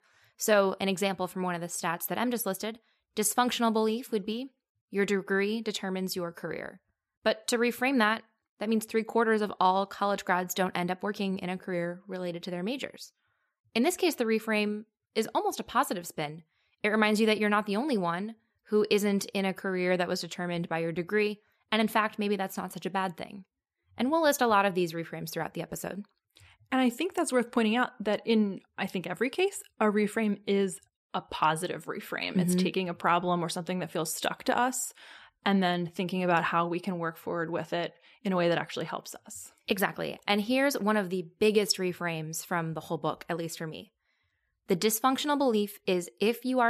so an example from one of the stats that i just listed dysfunctional belief would be your degree determines your career but to reframe that that means three quarters of all college grads don't end up working in a career related to their majors in this case the reframe is almost a positive spin it reminds you that you're not the only one who isn't in a career that was determined by your degree. And in fact, maybe that's not such a bad thing. And we'll list a lot of these reframes throughout the episode. And I think that's worth pointing out that in, I think every case, a reframe is a positive reframe. Mm-hmm. It's taking a problem or something that feels stuck to us and then thinking about how we can work forward with it in a way that actually helps us. Exactly. And here's one of the biggest reframes from the whole book, at least for me. The dysfunctional belief is if you